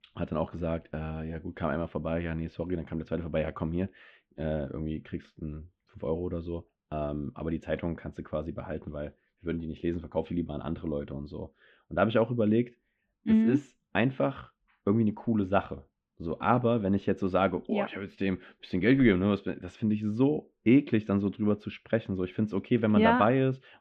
hat dann auch gesagt, äh, ja gut, kam einmal vorbei, ja nee, sorry, dann kam der zweite vorbei, ja komm hier, äh, irgendwie kriegst du 5 Euro oder so, ähm, aber die Zeitung kannst du quasi behalten, weil wir würden die nicht lesen, verkaufen die lieber an andere Leute und so. Und da habe ich auch überlegt, es mhm. ist einfach irgendwie eine coole Sache, so, aber wenn ich jetzt so sage, oh, ja. ich habe jetzt dem ein bisschen Geld gegeben, ne? das finde ich so eklig, dann so drüber zu sprechen. So, ich finde es okay, wenn man ja. dabei ist,